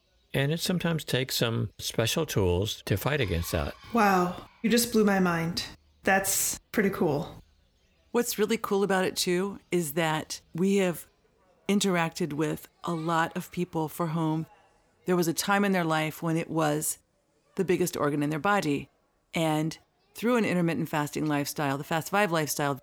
And it sometimes takes some special tools to fight against that. Wow, you just blew my mind. That's pretty cool. What's really cool about it, too, is that we have interacted with a lot of people for whom. There was a time in their life when it was the biggest organ in their body. And through an intermittent fasting lifestyle, the Fast Five lifestyle,